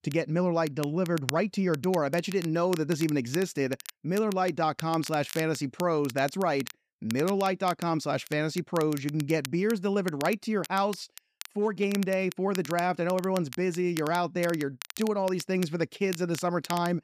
to get Miller Lite delivered right to your door. I bet you didn't know that this even existed. MillerLite.com slash fantasy pros. That's right. MillerLite.com slash fantasy pros. You can get beers delivered right to your house. For game day, for the draft. I know everyone's busy. You're out there. You're doing all these things for the kids in the summertime,